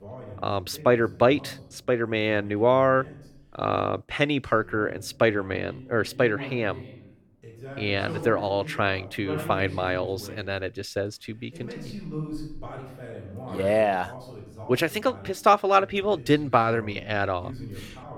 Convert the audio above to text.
Spider Bite, Spider Man Noir, uh, Penny Parker, and Spider Man, or Spider Ham. And they're all trying to find Miles, and then it just says to be continued. Yeah, which I think pissed off a lot of people. Didn't bother me at all.